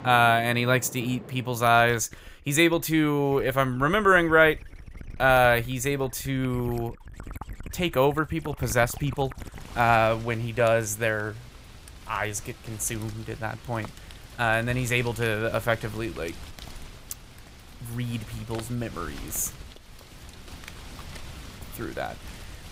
Uh, and he likes to eat people's eyes. He's able to, if I'm remembering right, uh, he's able to take over people, possess people. Uh, when he does their eyes get consumed at that point. Uh, and then he's able to effectively, like, read people's memories through that.